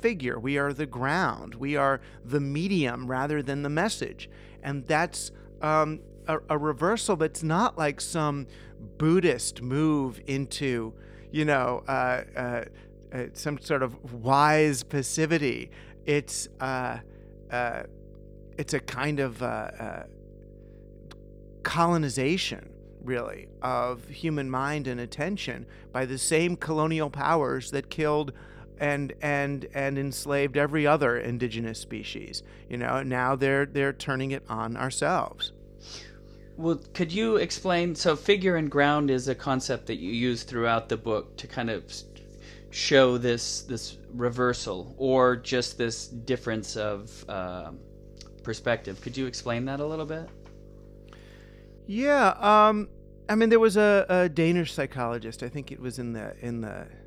figure we are the ground we are the medium rather than the message and that's um, a, a reversal that's not like some buddhist move into you know uh, uh, uh, some sort of wise passivity it's uh, uh it's a kind of uh, uh, colonization really of human mind and attention by the same colonial powers that killed and and and enslaved every other indigenous species you know now they're they're turning it on ourselves well could you explain so figure and ground is a concept that you use throughout the book to kind of show this this reversal or just this difference of um uh, perspective could you explain that a little bit yeah um i mean there was a a danish psychologist i think it was in the in the